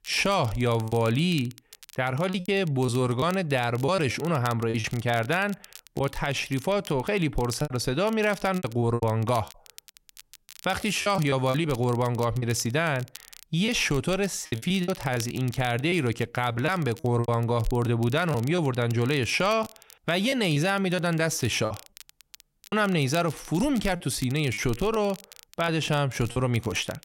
شاه یا والی در حالی که بزرگان دربارش اونو همراهیش میکردن با تشریفات و خیلی پر سر و صدا میرفتن به قربانگاه وقتی شاه یا والی به قربانگاه میرسیدن یه شطور سفید و تزین کرده ای رو که قبلا به قربانگاه برده بودن و میووردن جلوی شاه و یه نیزه هم میدادن دست شاه اونم نیزه رو فروم کرد تو سینه شطور رو بعدش هم شطور رو میکشتن